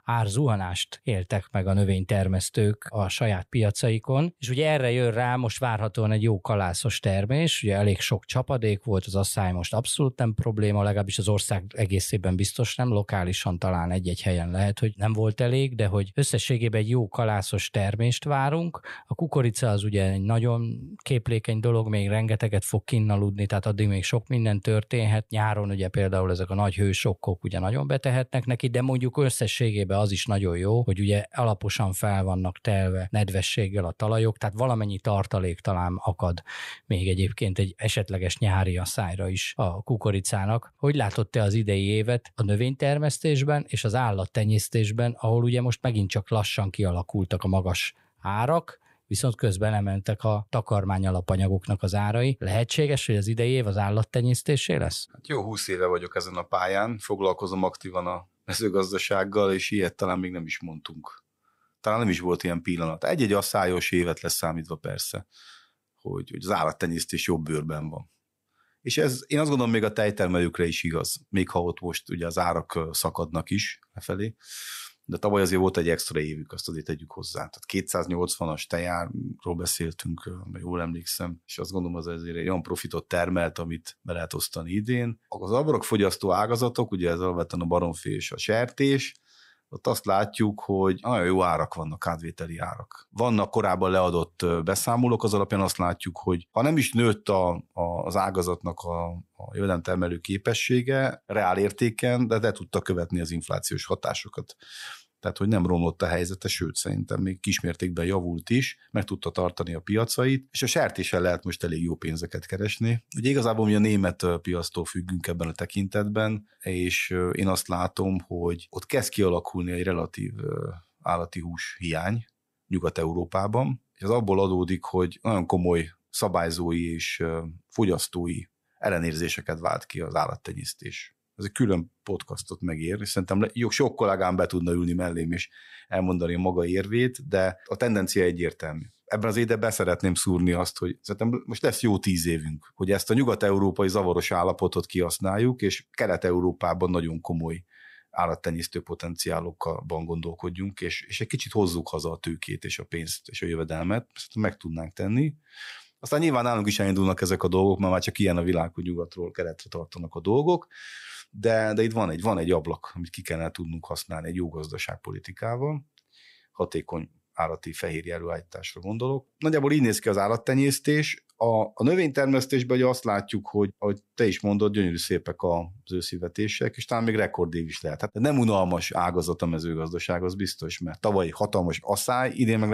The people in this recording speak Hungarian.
árzuhanást éltek meg a növénytermesztők a saját piacaikon. És ugye erre jön rá, most várhatóan egy jó kalászos termés, ugye elég sok csapadék volt, az asszály most abszolút nem probléma, legalábbis az ország egészében biztos nem, lokálisan talán egy-egy helyen lehet, hogy nem volt elég, de hogy összességében egy jó kalászos termést várunk. A kukorica az ugye egy nagyon képlékeny dolog, még rengeteget fog kinnaludni, tehát addig még sok minden történhet. Nyáron, ugye például ezek a nagy hősokkok ugye nagyon betehetnek neki, de mondjuk összességében az is nagyon jó, hogy ugye alaposan fel vannak telve nedvességgel a talajok, tehát valamennyi tartalék talán akad még egyébként egy esetleges nyári a szájra is a kukoricának. Hogy látott te az idei évet a növénytermesztésben és az állattenyésztésben, ahol ugye most megint csak lassan kialakultak a magas árak, viszont közben elmentek a takarmány alapanyagoknak az árai. Lehetséges, hogy az idei év az állattenyésztésé lesz? Hát jó húsz éve vagyok ezen a pályán, foglalkozom aktívan a mezőgazdasággal, és ilyet talán még nem is mondtunk. Talán nem is volt ilyen pillanat. Egy-egy asszályos évet lesz számítva persze, hogy, hogy az állattenyésztés jobb bőrben van. És ez én azt gondolom még a tejtermelőkre is igaz, még ha ott most ugye az árak szakadnak is lefelé, de tavaly azért volt egy extra évük, azt azért tegyük hozzá. Tehát 280-as tejárról beszéltünk, mert jól emlékszem, és azt gondolom, az azért olyan profitot termelt, amit be lehet osztani idén. Az abarok fogyasztó ágazatok, ugye ez alapvetően a baromfé és a sertés, ott azt látjuk, hogy nagyon jó árak vannak, átvételi árak. Vannak korábban leadott beszámolók, az alapján azt látjuk, hogy ha nem is nőtt a, a, az ágazatnak a a emelő képessége, reál értéken, de le tudta követni az inflációs hatásokat tehát hogy nem romlott a helyzete, sőt szerintem még kismértékben javult is, meg tudta tartani a piacait, és a sertésen lehet most elég jó pénzeket keresni. Ugye igazából mi a német piasztól függünk ebben a tekintetben, és én azt látom, hogy ott kezd kialakulni egy relatív állati hús hiány Nyugat-Európában, és az abból adódik, hogy nagyon komoly szabályzói és fogyasztói ellenérzéseket vált ki az állattenyésztés ez egy külön podcastot megér, és szerintem jó, sok kollégám be tudna ülni mellém, és elmondani maga érvét, de a tendencia egyértelmű. Ebben az ide beszeretném szúrni azt, hogy szerintem most lesz jó tíz évünk, hogy ezt a nyugat-európai zavaros állapotot kihasználjuk, és kelet-európában nagyon komoly állattenyésztő potenciálokkal gondolkodjunk, és, és egy kicsit hozzuk haza a tőkét és a pénzt és a jövedelmet, ezt meg tudnánk tenni. Aztán nyilván nálunk is elindulnak ezek a dolgok, mert már csak ilyen a világ, hogy nyugatról keletre tartanak a dolgok de, de itt van egy, van egy, ablak, amit ki kellene tudnunk használni egy jó gazdaságpolitikával, hatékony állati fehér gondolok. Nagyjából így néz ki az állattenyésztés. A, a, növénytermesztésben ugye azt látjuk, hogy ahogy te is mondod, gyönyörű szépek az őszivetések, és talán még rekord év is lehet. Hát nem unalmas ágazat a mezőgazdaság, az biztos, mert tavaly hatalmas asszály, idén meg